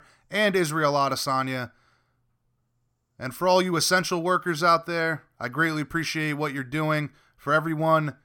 and Israel Adesanya. And for all you essential workers out there, I greatly appreciate what you're doing. For everyone